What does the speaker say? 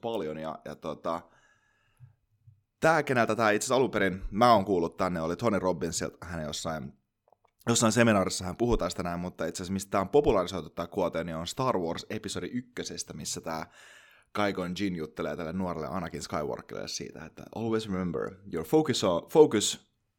paljon ja, ja tota tämä, keneltä tämä itse asiassa mä oon kuullut tänne, oli Tony Robbins, hän jossain, jossain, seminaarissahan seminaarissa hän puhuu tästä näin, mutta itse asiassa mistä tämä on popularisoitu tämä kuote, niin on Star Wars episodi ykkösestä, missä tää Kaigon Jin juttelee tälle nuorelle Anakin Skywalkille siitä, että always remember, your focus,